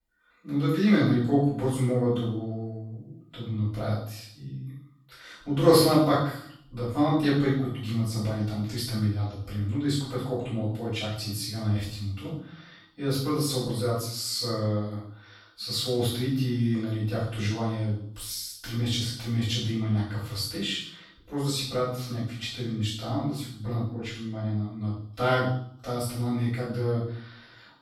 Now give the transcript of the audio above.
Но да видим нали, колко бързо могат да го, да го, направят. И... От друга страна пак да фанат тия пари, които ги имат събрани там 300 милиарда примерно, да изкупят колкото могат повече акции сега на ефтиното и да спра да се съобразят с, с Wall Street и нали, тяхното желание 3 месеца след 3 месеца да има някакъв растеж. просто да си правят някакви читави неща, да си обърнат повече внимание на, на тая, тая страна, не е как да,